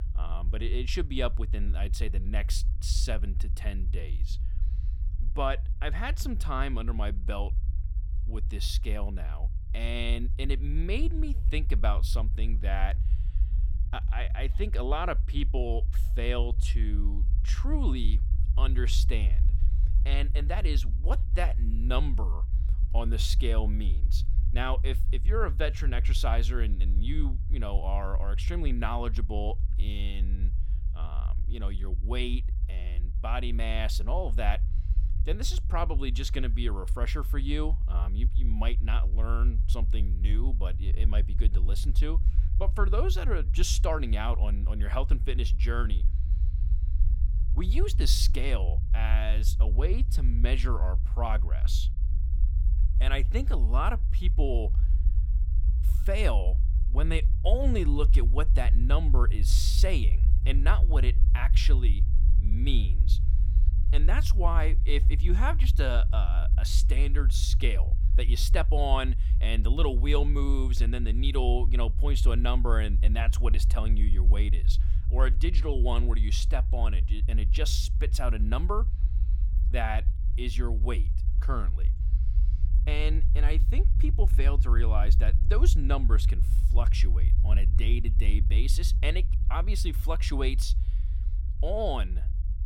but it, it should be up within i'd say the next seven to ten days but i've had some time under my belt with this scale now and and it made me think about something that i i think a lot of people fail to truly understand and and that is what that number on the scale means now, if, if you're a veteran exerciser and, and you, you know, are, are extremely knowledgeable in, um, you know, your weight and body mass and all of that, then this is probably just going to be a refresher for you. Um, you. You might not learn something new, but it might be good to listen to. But for those that are just starting out on, on your health and fitness journey, we use this scale as a way to measure our progress. And I think a lot of people fail when they only look at what that number is saying and not what it actually means. And that's why if, if you have just a, a, a standard scale that you step on and the little wheel moves and then the needle, you know, points to a number and, and that's what is telling you your weight is. Or a digital one where you step on it and it just spits out a number that is your weight currently. And, and I think people fail to realize that those numbers can fluctuate on a day to day basis. And it obviously fluctuates on